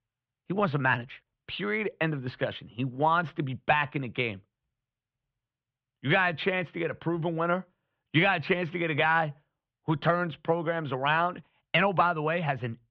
He wants to manage. Period. End of discussion. He wants to be back in the game. You got a chance to get a proven winner. You got a chance to get a guy who turns programs around. And oh, by the way, has an